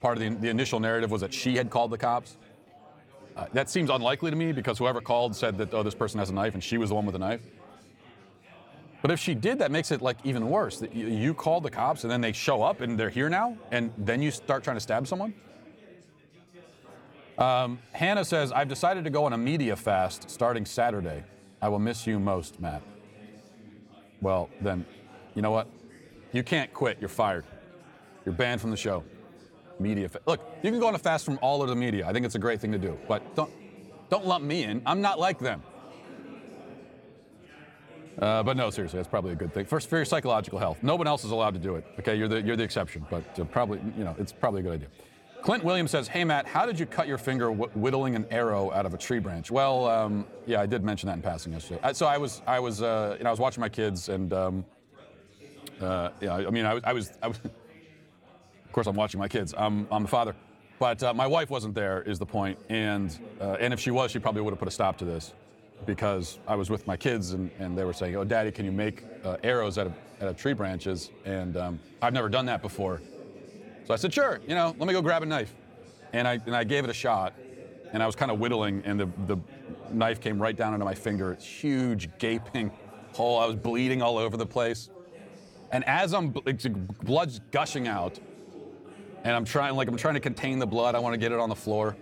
part of the the initial narrative was that she had called the cops. Uh, that seems unlikely to me because whoever called said that, oh, this person has a knife and she was the one with the knife. But if she did, that makes it like even worse. That you, you call the cops and then they show up and they're here now, and then you start trying to stab someone. Um, Hannah says, "I've decided to go on a media fast starting Saturday. I will miss you most, Matt." Well, then, you know what? You can't quit. You're fired. You're banned from the show. Media. Fa- Look, you can go on a fast from all of the media. I think it's a great thing to do. But don't don't lump me in. I'm not like them. Uh, but no, seriously, that's probably a good thing. First, for your psychological health. No one else is allowed to do it. Okay, you're the you're the exception. But uh, probably, you know, it's probably a good idea. Clint Williams says, "Hey, Matt, how did you cut your finger wh- whittling an arrow out of a tree branch?" Well, um, yeah, I did mention that in passing yesterday. I, so I was I was uh, you know, I was watching my kids and um, uh, yeah, I mean, I was I was, I was of course I'm watching my kids. I'm I'm the father, but uh, my wife wasn't there is the point. And uh, and if she was, she probably would have put a stop to this because I was with my kids and, and they were saying oh daddy can you make uh, arrows out of, out of tree branches and um, I've never done that before so I said sure you know let me go grab a knife and I and I gave it a shot and I was kind of whittling and the, the knife came right down into my finger it's huge gaping hole I was bleeding all over the place and as I'm it's, blood's gushing out and I'm trying like I'm trying to contain the blood I want to get it on the floor